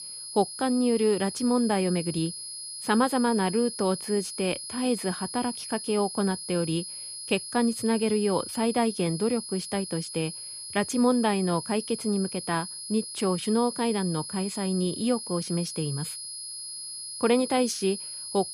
韓による拉致問題をめぐり様々なルートを通じて絶えず働きかけを行っており結果につなげるよう最大限努力したいとして拉致問題の解決に向けた日朝首脳会談の開催に意欲を示していますこれに対し北